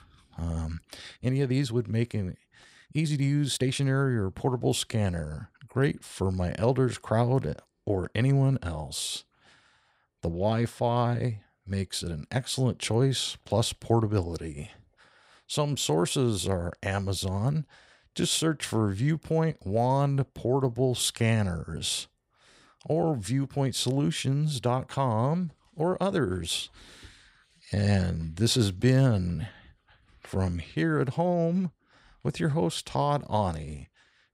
Um, any of these would make an easy to use stationary or portable scanner. Great for my elders' crowd or anyone else. The Wi Fi. Makes it an excellent choice plus portability. Some sources are Amazon. Just search for Viewpoint Wand Portable Scanners or viewpointsolutions.com or others. And this has been From Here at Home with your host, Todd Ani.